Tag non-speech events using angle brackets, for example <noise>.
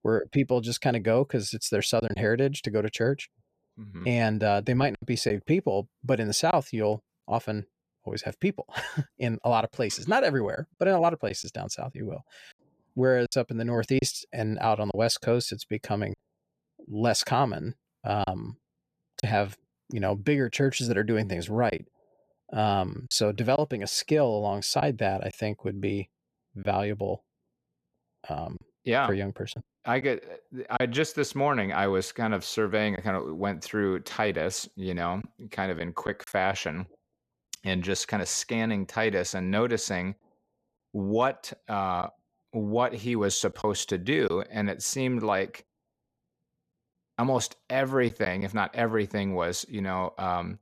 where people just kind of go because it's their Southern heritage to go to church, mm-hmm. and uh, they might not be saved people. But in the South, you'll often always have people <laughs> in a lot of places, not everywhere, but in a lot of places down South, you will. Whereas up in the Northeast and out on the West Coast, it's becoming less common um, to have you know, bigger churches that are doing things right. Um, so developing a skill alongside that, I think, would be valuable um yeah. for a young person. I get I just this morning I was kind of surveying, I kind of went through Titus, you know, kind of in quick fashion and just kind of scanning Titus and noticing what uh what he was supposed to do. And it seemed like almost everything if not everything was you know um,